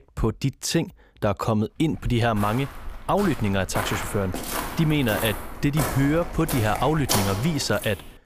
på de ting, der er kommet ind på de her mange aflytninger af taxachaufføren. De mener, at det de hører på de her aflytninger viser, at